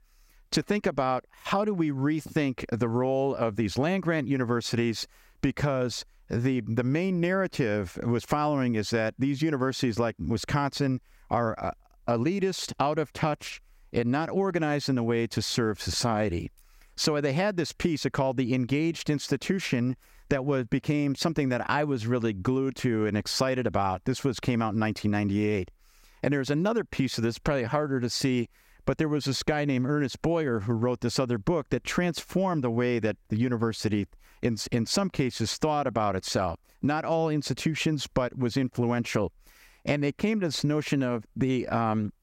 to think about how do we rethink the role of these land-grant universities, because the the main narrative was following is that these universities like Wisconsin are uh, elitist, out of touch, and not organized in a way to serve society. So they had this piece called "The Engaged Institution," that was became something that I was really glued to and excited about. This was came out in 1998. And there's another piece of this, probably harder to see, but there was this guy named Ernest Boyer who wrote this other book that transformed the way that the university, in, in some cases, thought about itself. Not all institutions, but was influential. And they came to this notion of the um,